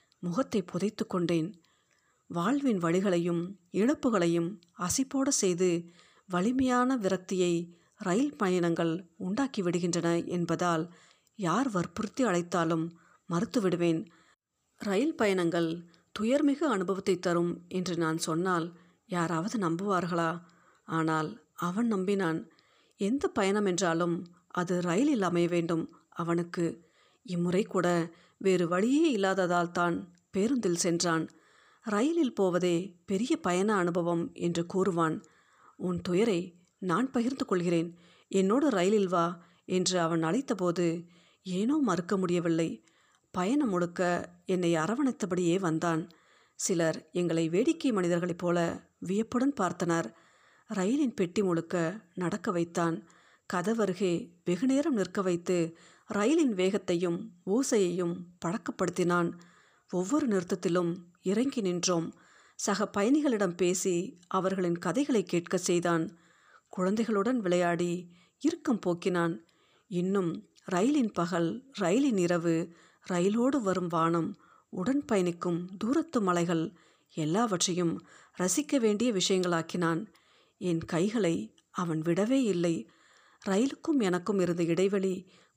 முகத்தை புதைத்து கொண்டேன் வாழ்வின் வழிகளையும் இழப்புகளையும் அசிப்போடு செய்து வலிமையான விரக்தியை ரயில் பயணங்கள் உண்டாக்கி விடுகின்றன என்பதால் யார் வற்புறுத்தி அழைத்தாலும் மறுத்துவிடுவேன் ரயில் பயணங்கள் துயர்மிகு அனுபவத்தை தரும் என்று நான் சொன்னால் யாராவது நம்புவார்களா ஆனால் அவன் நம்பினான் எந்த பயணம் என்றாலும் அது ரயிலில் அமைய வேண்டும் அவனுக்கு இம்முறை கூட வேறு வழியே இல்லாததால்தான் பேருந்தில் சென்றான் ரயிலில் போவதே பெரிய பயண அனுபவம் என்று கூறுவான் உன் துயரை நான் பகிர்ந்து கொள்கிறேன் என்னோடு ரயிலில் வா என்று அவன் அழைத்தபோது ஏனோ மறுக்க முடியவில்லை பயணம் முழுக்க என்னை அரவணைத்தபடியே வந்தான் சிலர் எங்களை வேடிக்கை மனிதர்களைப் போல வியப்புடன் பார்த்தனர் ரயிலின் பெட்டி முழுக்க நடக்க வைத்தான் கதவருகே வெகுநேரம் நிற்க வைத்து ரயிலின் வேகத்தையும் ஊசையையும் பழக்கப்படுத்தினான் ஒவ்வொரு நிறுத்தத்திலும் இறங்கி நின்றோம் சக பயணிகளிடம் பேசி அவர்களின் கதைகளை கேட்கச் செய்தான் குழந்தைகளுடன் விளையாடி இறுக்கம் போக்கினான் இன்னும் ரயிலின் பகல் ரயிலின் இரவு ரயிலோடு வரும் வானம் உடன் பயணிக்கும் தூரத்து மலைகள் எல்லாவற்றையும் ரசிக்க வேண்டிய விஷயங்களாக்கினான் என் கைகளை அவன் விடவே இல்லை ரயிலுக்கும் எனக்கும் இருந்த இடைவெளி